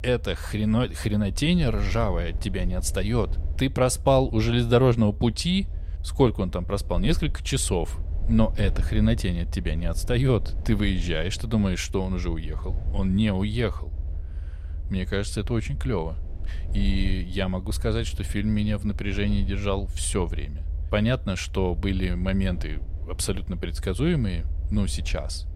это хрено, хренотень ржавая от тебя не отстает. Ты проспал у железнодорожного пути, сколько он там проспал? Несколько часов. Но эта хренотень от тебя не отстает. Ты выезжаешь, ты думаешь, что он уже уехал. Он не уехал. Мне кажется, это очень клево. И я могу сказать, что фильм меня в напряжении держал все время. Понятно, что были моменты абсолютно предсказуемые, ну, сейчас. Но в